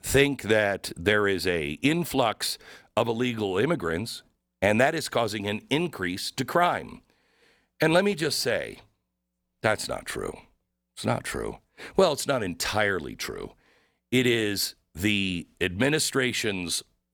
think that there is an influx of illegal immigrants and that is causing an increase to crime. And let me just say, that's not true. It's not true. Well, it's not entirely true. It is the administration's